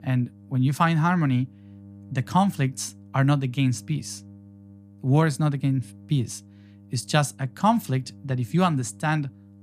And when you find harmony, the conflicts are not against peace war is not against peace it's just a conflict that if you understand